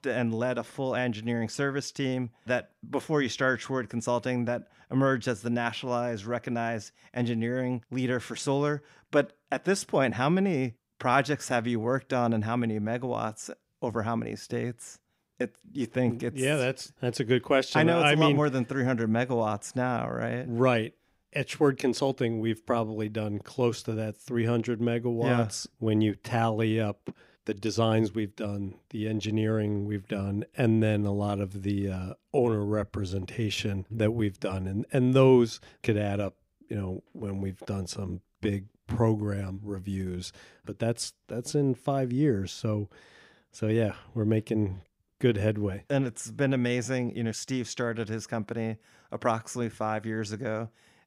and led a full engineering service team that before you started toward Consulting that emerged as the nationalized recognized engineering leader for solar. But at this point, how many projects have you worked on and how many megawatts over how many states? It you think it's Yeah, that's that's a good question. I know it's I a mean, lot more than three hundred megawatts now, right? Right word consulting, we've probably done close to that three hundred megawatts yeah. when you tally up the designs we've done, the engineering we've done, and then a lot of the uh, owner representation that we've done. and and those could add up, you know when we've done some big program reviews. but that's that's in five years. so so yeah, we're making good headway and it's been amazing. You know, Steve started his company approximately five years ago